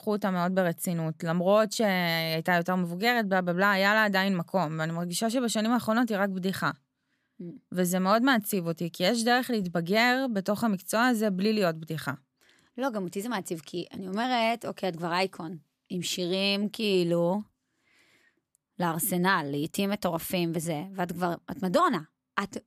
אותה מאוד ברצינות, למרות שהיא הייתה יותר מבוגרת, בלה בלה בלה, היה לה עדיין מקום, ואני מרגישה שבשנים האחרונות היא רק בדיחה. Mm. וזה מאוד מעציב אותי, כי יש דרך להתבגר בתוך המקצוע הזה בלי להיות בדיחה. לא, גם אותי זה מעציב, כי אני אומרת, אוקיי, את כבר אייקון. עם שירים, כאילו... לארסנל, לעיתים מטורפים וזה, ואת כבר, את מדונה, את